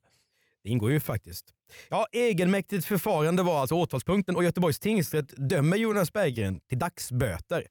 Det ingår ju faktiskt. Ja, Egenmäktigt förfarande var alltså åtalspunkten och Göteborgs tingsrätt dömer Jonas Berggren till dagsböter.